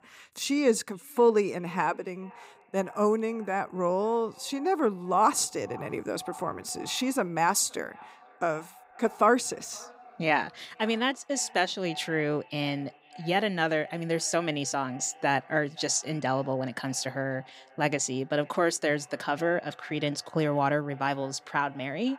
she is fully inhabiting and owning that role. She never lost it in any of those performances. She's a master of catharsis. Yeah, I mean that's especially true in. Yet another, I mean, there's so many songs that are just indelible when it comes to her legacy. But of course, there's the cover of Credence Clearwater Revival's Proud Mary,